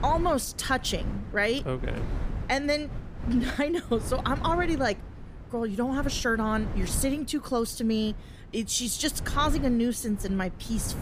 almost touching, right? Okay. And then I know. So I'm already like, Girl, you don't have a shirt on. You're sitting too close to me. It, she's just causing a nuisance in my